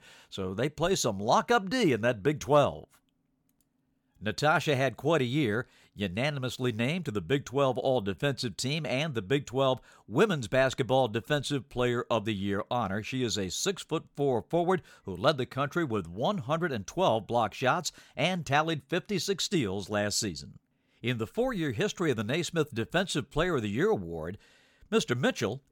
so they play some lock-up D in that Big 12. Natasha had quite a year unanimously named to the Big 12 All- Defensive team and the Big 12 Women's Basketball Defensive Player of the Year honor. She is a 6 foot4 forward who led the country with 112 block shots and tallied 56 steals last season. In the four-year history of the Naismith Defensive Player of the Year award, Mr. Mitchell